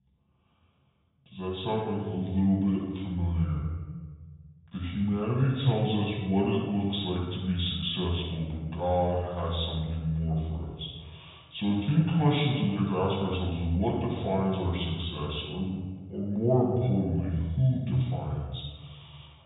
Does that sound like a little bit familiar? The humanity tells us what it looks like to be successful, but God has something more for us. So, I think questions that we have to ask ourselves is what defines our success, or, or more importantly, who defines